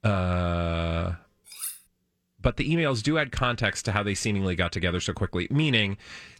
but the emails do add context to how they seemingly got together so quickly. Meaning,